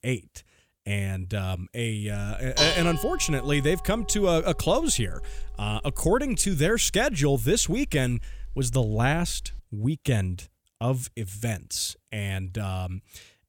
and um a uh and unfortunately they've come to a, a close here uh according to their schedule this weekend was the last weekend of events and um and,